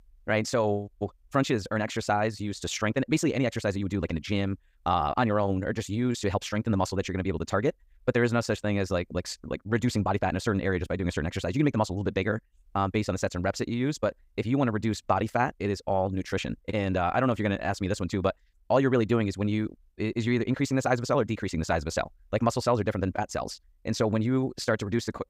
right? So well, crunches are an exercise used to strengthen basically any exercise that you would do like in the gym, uh, on your own, or just used to help strengthen the muscle that you're going to be able to target. But there is no such thing as like like like reducing body fat in a certain area just by doing a certain exercise. You can make the muscle a little bit bigger, um, based on the sets and reps that you use. But if you want to reduce body fat, it is all nutrition. And uh, I don't know if you're gonna ask me this one too, but all you're really doing is when you is you're either increasing the size of a cell or decreasing the size of a cell. Like muscle cells are different than fat cells. And so, when you start to reduce the